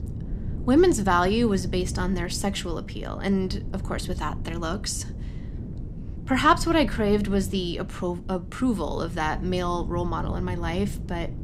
women's value was based on their sexual appeal, and of course, without their looks. Perhaps what I craved was the appro- approval of that male role model in my life, but